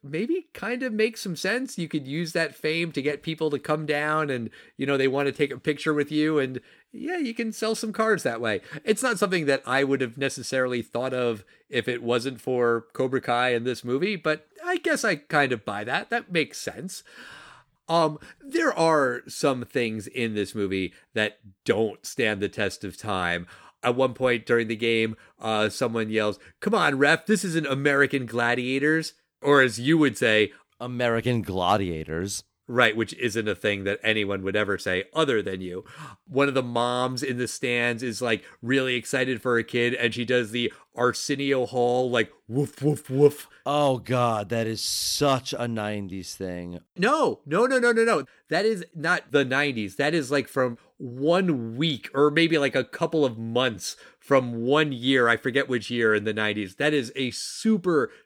maybe kind of makes some sense. You could use that fame to get people to come down, and you know they want to take a picture with you, and yeah, you can sell some cars that way it's not something that I would have necessarily thought of if it wasn't for Cobra Kai in this movie, but I guess I kind of buy that that makes sense. Um there are some things in this movie that don't stand the test of time. At one point during the game, uh someone yells, "Come on, ref, this isn't American Gladiators or as you would say American Gladiators." Right, which isn't a thing that anyone would ever say other than you. One of the moms in the stands is like really excited for a kid and she does the Arsenio Hall, like woof, woof, woof. Oh God, that is such a 90s thing. No, no, no, no, no, no. That is not the 90s. That is like from one week or maybe like a couple of months from one year. I forget which year in the 90s. That is a super.